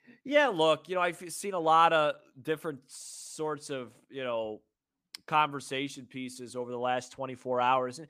yeah look you know i've seen a lot of different sorts of you know conversation pieces over the last 24 hours and,